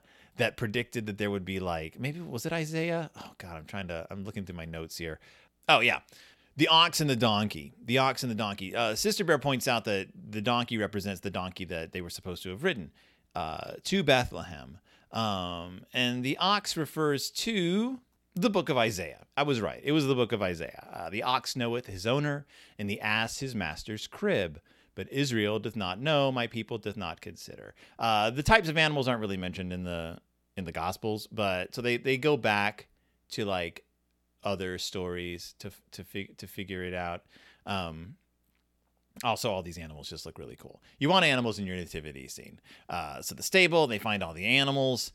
that predicted that there would be like maybe was it Isaiah? Oh God, I'm trying to I'm looking through my notes here. Oh yeah, the ox and the donkey, the ox and the donkey. Uh, Sister Bear points out that the donkey represents the donkey that they were supposed to have ridden uh, to Bethlehem, um, and the ox refers to the Book of Isaiah. I was right; it was the Book of Isaiah. Uh, the ox knoweth his owner, and the ass his master's crib. But Israel does not know; my people does not consider. Uh, the types of animals aren't really mentioned in the in the gospels, but so they, they go back to like other stories to to fig- to figure it out. Um, also, all these animals just look really cool. You want animals in your nativity scene? Uh, so the stable, they find all the animals.